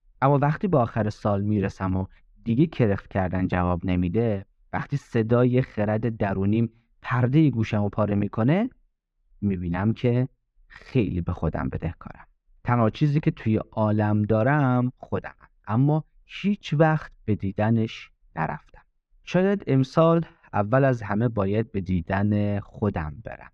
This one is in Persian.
اما وقتی به آخر سال میرسم و دیگه کرخت کردن جواب نمیده وقتی صدای خرد درونیم پرده گوشم و پاره میکنه میبینم که خیلی به خودم بدهکارم تنها چیزی که توی عالم دارم خودم اما هیچ وقت به دیدنش نرفتم شاید امسال اول از همه باید به دیدن خودم برم